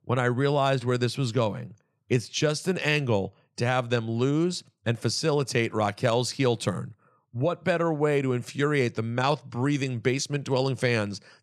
when I realized where this was going. It's just an angle to have them lose and facilitate Raquel's heel turn. What better way to infuriate the mouth breathing basement dwelling fans